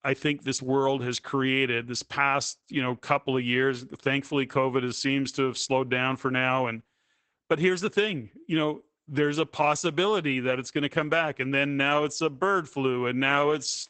i think this world has created this past you know couple of years thankfully covid has seems to have slowed down for now and but here's the thing you know there's a possibility that it's going to come back and then now it's a bird flu and now it's